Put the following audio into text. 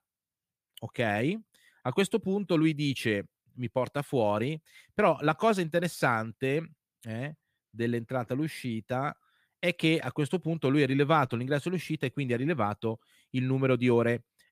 Okay? A questo punto, lui dice mi porta fuori. Però la cosa interessante eh, dell'entrata all'uscita. È che a questo punto lui ha rilevato l'ingresso e l'uscita e quindi ha rilevato il numero di ore